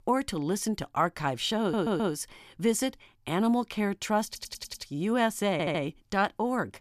or to listen to archive shows, visit animalcaretrustusa.org